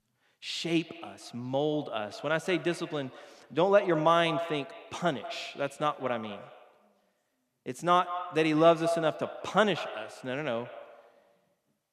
shape us, mold us. When I say discipline, don't let your mind think punish. That's not what I mean. It's not that he loves us enough to punish us. No, no, no.